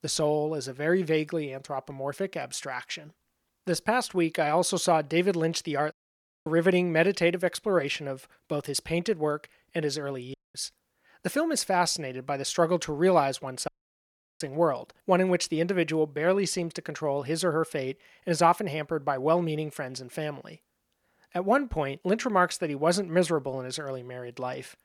the soul is a very vaguely anthropomorphic abstraction. this past week i also saw david lynch the art riveting meditative exploration of both his painted work and his early years the film is fascinated by the struggle to realize oneself perplexing world one in which the individual barely seems to control his or her fate and is often hampered by well-meaning friends and family at one point lynch remarks that he wasn't miserable in his early married life.